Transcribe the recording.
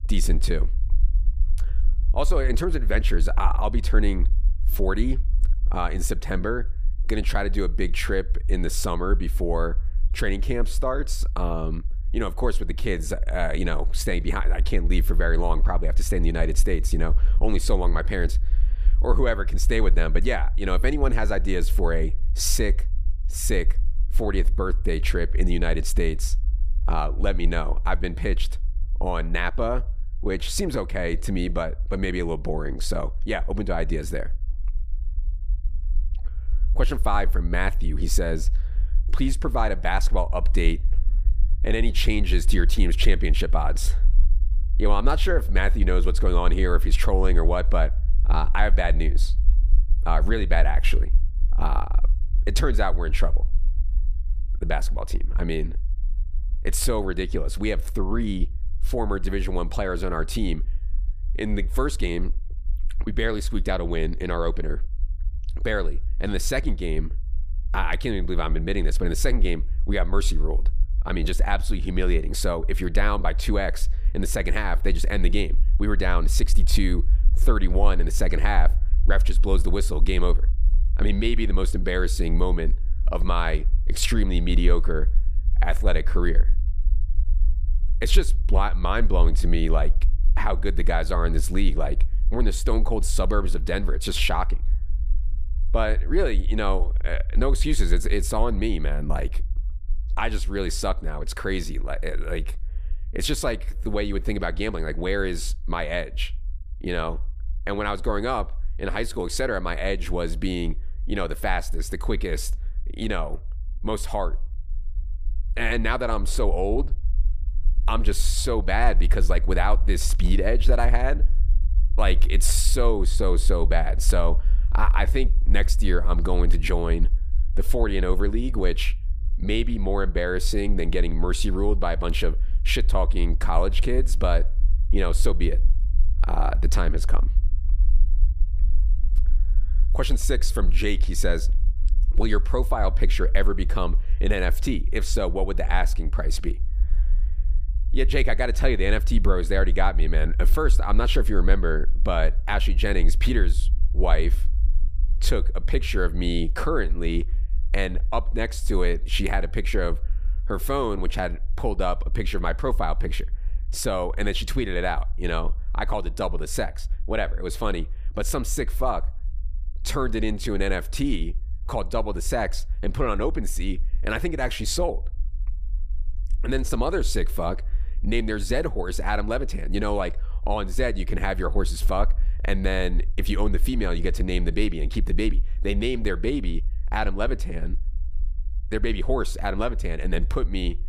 decent too. Also, in terms of adventures, I will be turning 40 uh, in September, going to try to do a big trip in the summer before training camp starts. Um you know, of course, with the kids, uh, you know, staying behind, I can't leave for very long. Probably have to stay in the United States. You know, only so long my parents, or whoever can stay with them. But yeah, you know, if anyone has ideas for a sick, sick fortieth birthday trip in the United States, uh, let me know. I've been pitched on Napa, which seems okay to me, but but maybe a little boring. So yeah, open to ideas there. Question five from Matthew. He says, please provide a basketball update. And any changes to your team's championship odds. You know, I'm not sure if Matthew knows what's going on here or if he's trolling or what, but uh, I have bad news. Uh, really bad, actually. Uh, it turns out we're in trouble, the basketball team. I mean, it's so ridiculous. We have three former Division One players on our team. In the first game, we barely squeaked out a win in our opener. Barely. And in the second game, I-, I can't even believe I'm admitting this, but in the second game, we got mercy ruled i mean just absolutely humiliating so if you're down by 2x in the second half they just end the game we were down 62 31 in the second half ref just blows the whistle game over i mean maybe the most embarrassing moment of my extremely mediocre athletic career it's just mind-blowing to me like how good the guys are in this league like we're in the stone cold suburbs of denver it's just shocking but really you know no excuses it's, it's all on me man like I just really suck now. It's crazy. Like, it's just like the way you would think about gambling. Like, where is my edge? You know? And when I was growing up in high school, et cetera, my edge was being, you know, the fastest, the quickest, you know, most heart. And now that I'm so old, I'm just so bad because, like, without this speed edge that I had, like, it's so, so, so bad. So I think next year I'm going to join the 40 and over league, which, Maybe more embarrassing than getting mercy ruled by a bunch of shit talking college kids, but you know, so be it. Uh, the time has come. Question six from Jake: He says, Will your profile picture ever become an NFT? If so, what would the asking price be? Yeah, Jake, I gotta tell you, the NFT bros, they already got me, man. At first, I'm not sure if you remember, but Ashley Jennings, Peter's wife, took a picture of me currently. And up next to it, she had a picture of her phone, which had pulled up a picture of my profile picture. So, and then she tweeted it out, you know, I called it double the sex, whatever. It was funny. But some sick fuck turned it into an NFT called double the sex and put it on OpenSea. And I think it actually sold. And then some other sick fuck named their Zed horse Adam Levitan. You know, like on Z, you can have your horse's fuck. And then if you own the female, you get to name the baby and keep the baby. They named their baby. Adam Levitan their baby horse Adam Levitan and then put me